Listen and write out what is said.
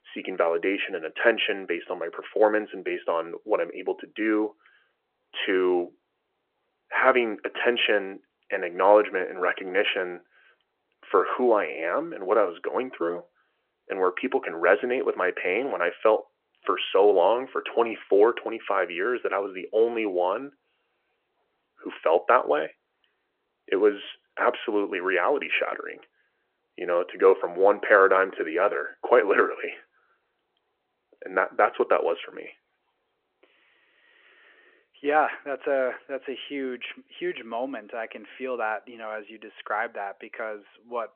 seeking validation and attention based on my performance and based on what I'm able to do to having attention and acknowledgement and recognition for who I am and what I was going through and where people can resonate with my pain when I felt for so long, for 24, 25 years, that I was the only one who felt that way it was absolutely reality-shattering you know to go from one paradigm to the other quite literally and that that's what that was for me yeah that's a that's a huge huge moment i can feel that you know as you describe that because what